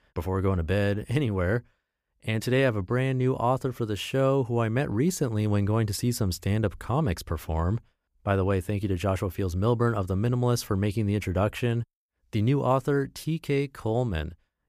before going to bed anywhere and today, I have a brand new author for the show who I met recently when going to see some stand up comics perform. By the way, thank you to Joshua Fields Milburn of The Minimalist for making the introduction. The new author, TK Coleman.